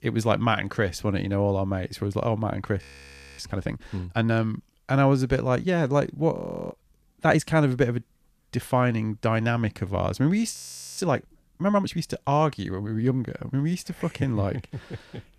it was like matt and chris was not you know all our mates where it was like oh matt and chris kind of thing hmm. and um and i was a bit like yeah like what that is kind of a bit of a defining dynamic of ours i mean we used to like Remember how much we used to argue when we were younger. I mean, we used to fucking like,